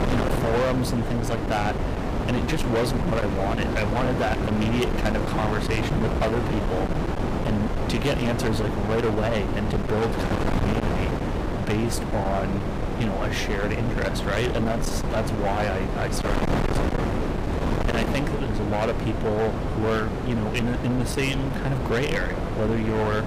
you know, forums and things like that. And it just wasn't what I wanted. I wanted that immediate kind of conversation with other people and to get answers like right away and to build kind of a community based on you know a shared interest right and that's that's why I, I started the discord and I think that there's a lot of people who are you know in in the same kind of gray area whether you're